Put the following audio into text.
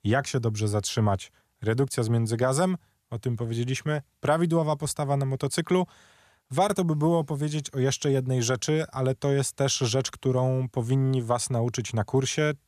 jak się dobrze zatrzymać? Redukcja z między gazem? O tym powiedzieliśmy: prawidłowa postawa na motocyklu. Warto by było powiedzieć o jeszcze jednej rzeczy, ale to jest też rzecz, którą powinni was nauczyć na kursie,